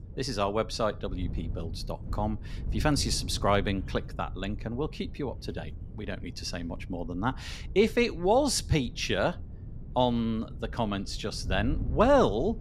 this is our website wpbuilds.com. If you fancy subscribing, click that link and we'll keep you up to date. We don't need to say much more than that. If it was Peacher... On the comments just then. Well,